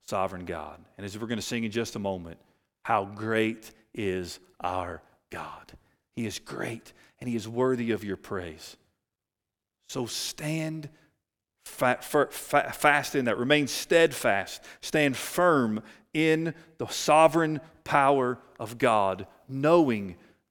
sovereign god and as we're going to sing in just a moment how great is our god he is great and he is worthy of your praise so stand Fast in that. Remain steadfast. Stand firm in the sovereign power of God, knowing